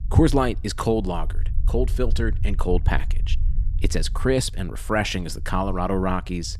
Coors Light is cold lagered, cold filtered, and cold packaged. It's as crisp and refreshing as the Colorado Rockies.